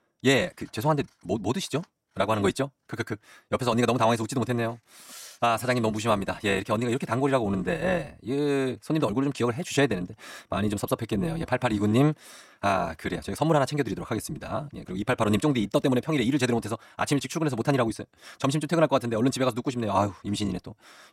예, 그, 죄송한데 뭐, 뭐 드시죠? 라고 하는 거 있죠? 그, 그, 그. 옆에서 언니가 너무 당황해서 웃지도 못했네요. 아, 사장님 너무 무심합니다. 예, 이렇게 언니가 이렇게 단골이라고 오는데, 예, 손님도 얼굴을 좀 기억을 해 주셔야 되는데, 많이 좀 섭섭했겠네요. 예, 8 8 2 9님 아, 그래요. 저희 선물 하나 챙겨드리도록 하겠습니다. 예, 그리고 288호님, 쫑디, 입떠 때문에 평일에 일을 제대로 못해서 아침 일찍 출근해서 못한 일 하고 있어요. 점심쯤 퇴근할 것 같은데, 얼른 집에 가서 눕고 싶네요. 아유, 임신이네 또.